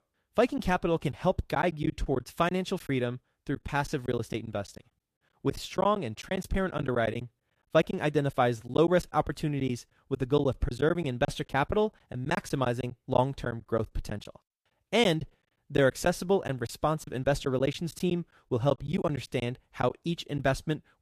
Viking Capital can help guide you towards financial freedom through passive real estate investing. With strong and transparent underwriting, Viking identifies low-risk opportunities with the goal of preserving investor capital and maximizing long-term growth potential. And their accessible and responsive investor relations team will help you understand how each investment